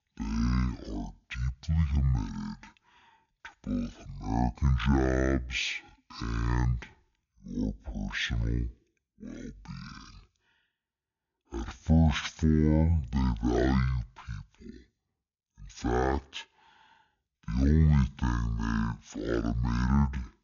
They are deeply committed to both American jobs and your personal well being. At First Form, they value people. In fact, the only thing they've automated